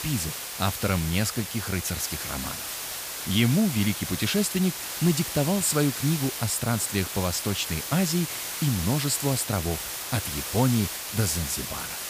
Пизы, автором нескольких рыцарских романов. Ему великий путешественник надиктовал свою книгу о странствиях по Восточной Азии и множеству островов от Японии до Занзибара